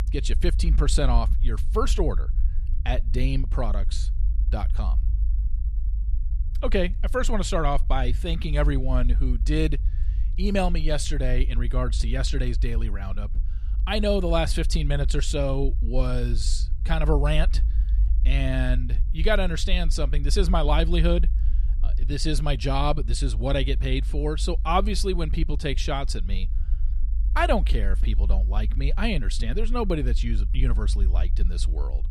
gets you 15% off your first order at dameproducts.com. Okay, I first want to start off by thanking everyone who did email me yesterday in regards to yesterday's Daily Roundup. I know the last 15 minutes or so was kind of a rant, and you got to understand something. This is my livelihood, uh, this is my job, this is what I get paid for. So, obviously, when people take shots at me, I don't care if people don't like me. I understand there's nobody that's universally liked in this world.